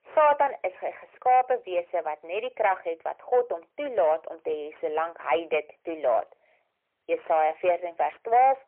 Satan is 'n geskaapte wese wat net die krag het wat God hom toelaat om te hê solank hy dit toelaat. Jesaja 14 vers